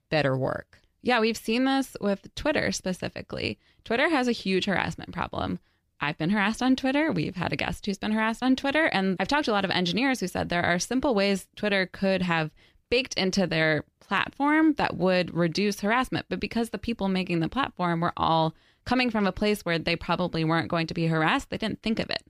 better work. Yeah, we've seen this with Twitter specifically. Twitter has a huge harassment problem. I've been harassed on Twitter. We've had a guest who's been harassed on Twitter. And I've talked to a lot of engineers who said there are simple ways Twitter could have baked into their platform that would reduce harassment. But because the people making the platform were all Coming from a place where they probably weren't going to be harassed, they didn't think of it.